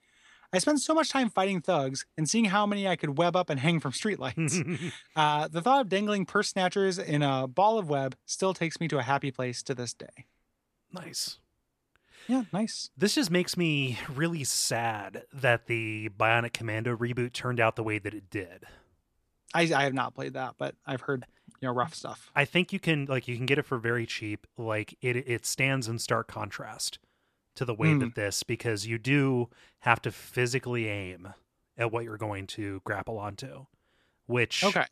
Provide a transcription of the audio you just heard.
I spend so much time fighting thugs and seeing how many I could web up and hang from streetlights. uh, the thought of dangling purse snatchers in a ball of web still takes me to a happy place to this day. Nice. Yeah, nice. This just makes me really sad that the Bionic Commando reboot turned out the way that it did. I, I have not played that, but I've heard you know rough stuff. I think you can like you can get it for very cheap. Like it, it stands in stark contrast to the weight mm. of this because you do have to physically aim at what you're going to grapple onto which okay.